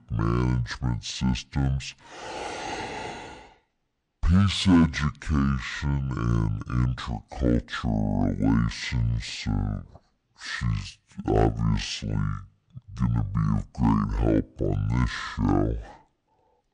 management systems, peace education, and intercultural relations. So she's obviously going to be of great help on this show.